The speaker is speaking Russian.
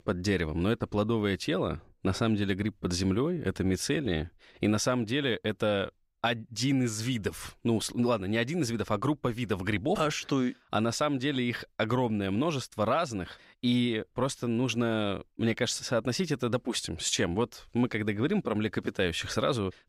под деревом, но это плодовое тело. На самом деле гриб под землей, это мицелия. И на самом деле это один из видов, ну ладно, не один из видов, а группа видов грибов. А что? А на самом деле их огромное множество разных, и просто нужно, мне кажется, соотносить это, допустим, с чем. Вот мы когда говорим про млекопитающих, сразу